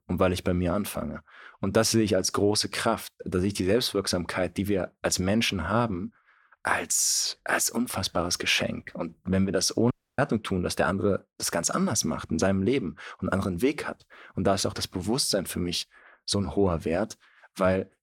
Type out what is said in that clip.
und weil ich bei mir anfange. Und das sehe ich als große Kraft, dass ich die Selbstwirksamkeit, die wir als Menschen haben, als, als unfassbares Geschenk. Und wenn wir das ohne Wertung tun, dass der andere das ganz anders macht in seinem Leben und anderen einen anderen Weg hat. Und da ist auch das Bewusstsein für mich so ein hoher Wert, weil